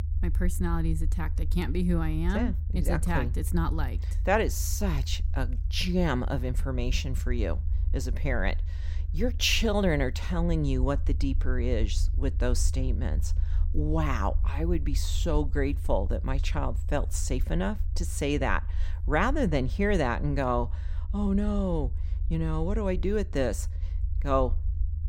My personality is attacked. I can't be who I am. Yeah, exactly. It's attacked. It's not liked. That is such a gem of information for you as a parent. Your children are telling you what the deeper is with those statements. Wow, I would be so grateful that my child felt safe enough to say that rather than hear that and go, oh no, you know, what do I do with this? Go,